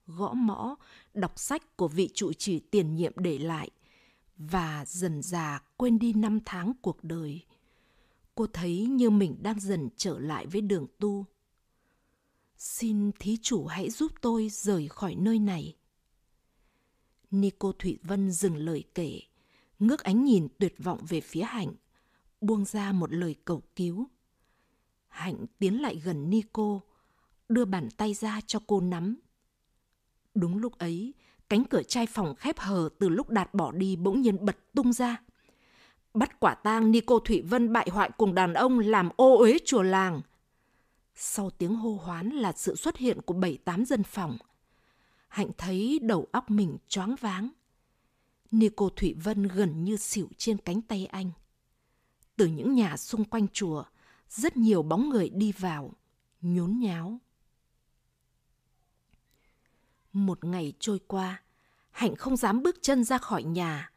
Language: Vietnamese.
gõ mõ đọc sách của vị trụ trì tiền nhiệm để lại và dần dà quên đi năm tháng cuộc đời cô thấy như mình đang dần trở lại với đường tu xin thí chủ hãy giúp tôi rời khỏi nơi này nico thụy vân dừng lời kể ngước ánh nhìn tuyệt vọng về phía hạnh, buông ra một lời cầu cứu. Hạnh tiến lại gần Nico, đưa bàn tay ra cho cô nắm. Đúng lúc ấy, cánh cửa chai phòng khép hờ từ lúc đạt bỏ đi bỗng nhiên bật tung ra. Bắt quả tang Nico Thủy Vân bại hoại cùng đàn ông làm ô uế chùa làng. Sau tiếng hô hoán là sự xuất hiện của bảy tám dân phòng. Hạnh thấy đầu óc mình choáng váng. Nico cô Thụy Vân gần như xỉu trên cánh tay anh. Từ những nhà xung quanh chùa, rất nhiều bóng người đi vào, nhốn nháo. Một ngày trôi qua, Hạnh không dám bước chân ra khỏi nhà.